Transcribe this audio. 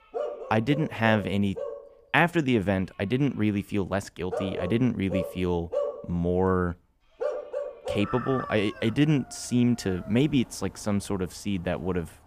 I didn't have any. After the event, I didn't really feel less guilty. I didn't really feel more capable. I, I didn't seem to. Maybe it's like some sort of seed that would have